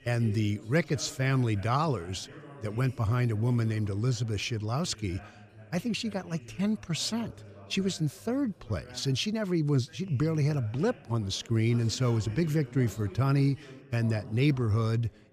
And the Ricketts family dollars that went behind a woman named Elizabeth Shidlowski, I think she got like 10%. She was in third place, and she never even was. She barely had a blip on the screen, and so it was a big victory for Tunney, And that neighborhood